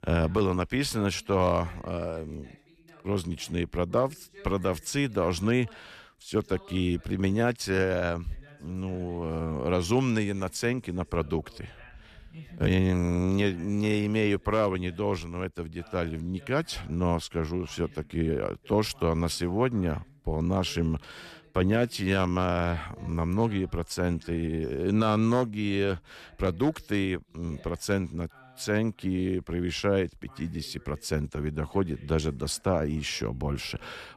э, было написано, что э, розничные продав- продавцы должны все-таки применять э, ну, э, разумные наценки на продукты. Не, не, имею права, не должен в это в детали вникать, но скажу все-таки то, что на сегодня, по нашим понятиям, на многие проценты, на многие продукты, процент на ценки превышает 50% и доходит даже до 100% и еще больше.